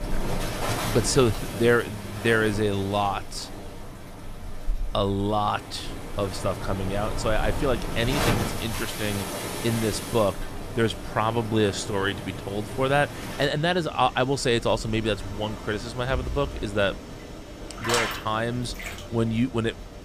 But so there there is a lot. A lot of stuff coming out, so I, I feel like anything that's interesting in this book, there's probably a story to be told for that. And and that is, I will say, it's also maybe that's one criticism I have of the book is that there are times when you when it